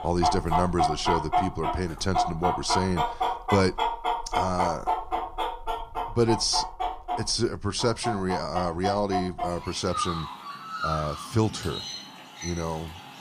all these different numbers that show that people are paying attention to what we're saying but uh, but it's it's a perception, a reality, a perception uh, filter. You know,